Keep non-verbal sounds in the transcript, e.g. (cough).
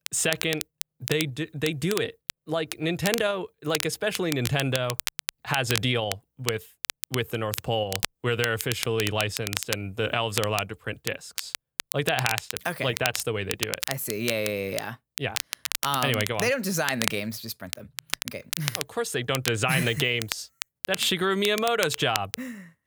second, they do, they do it like Nintendo, like especially Nintendo. Has a deal with with the North Pole where they're officially licensed and the elves are allowed to print discs. Like that has to okay. be. like that's the way they do it. I see. Yeah, yeah, yeah, yeah. Yeah. Um, anyway, go on. They don't design the games; just print them. Okay. Of course, they don't design the (laughs) games. That's Shigeru Miyamoto's job.